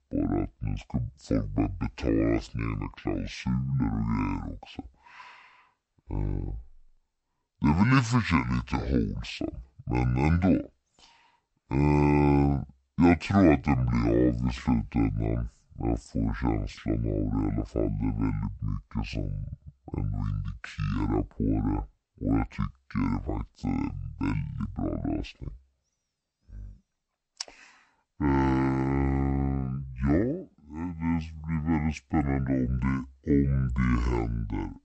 Att nu ska folk börja betala sina egna klausuler och grejer också. Eh, det är väl i och för sig lite holsom, men ändå. Jag tror att den blir av i slutändan. Jag får känslan av det i alla fall. Det är väldigt mycket som ändå indikerar på det. Och jag tycker faktiskt det är faktiskt en väldigt bra lösning. Mm. Eh, ja, det blir väldigt spännande om det, om det händer.